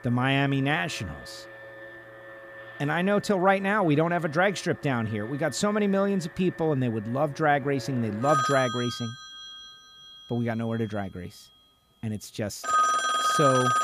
the Miami Nationals. And I know till right now, we don't have a drag strip down here. We got so many millions of people, and they would love drag racing, and they love drag racing, but we got nowhere to drag race. And it's just so